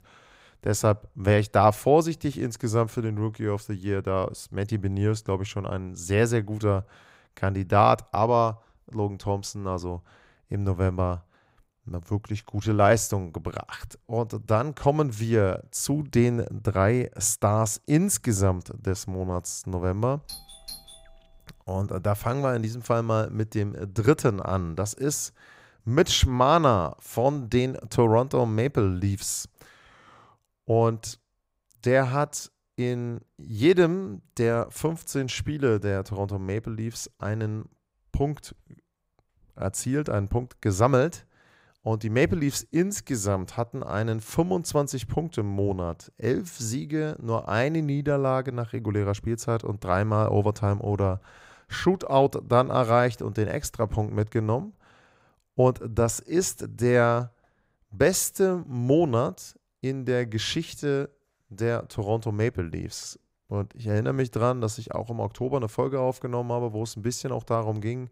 Deshalb wäre ich da vorsichtig insgesamt für den Rookie of the Year. Da ist Matty Benius, glaube ich, schon ein sehr, sehr guter Kandidat. Aber Logan Thompson, also im November, eine wirklich gute Leistung gebracht. Und dann kommen wir zu den drei Stars insgesamt des Monats November. Und da fangen wir in diesem Fall mal mit dem dritten an. Das ist Mitch Mana von den Toronto Maple Leafs. Und der hat in jedem der 15 Spiele der Toronto Maple Leafs einen Punkt erzielt, einen Punkt gesammelt. Und die Maple Leafs insgesamt hatten einen 25-Punkte-Monat. Elf Siege, nur eine Niederlage nach regulärer Spielzeit und dreimal Overtime oder Shootout dann erreicht und den Extrapunkt mitgenommen. Und das ist der beste Monat in der Geschichte der Toronto Maple Leafs. Und ich erinnere mich daran, dass ich auch im Oktober eine Folge aufgenommen habe, wo es ein bisschen auch darum ging,